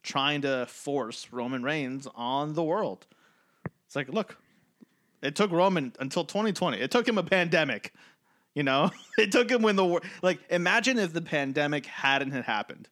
Trying to force Roman Reigns on the world. It's like, look, it took Roman until 2020. It took him a pandemic, you know? it took him when the war, like, imagine if the pandemic hadn't had happened.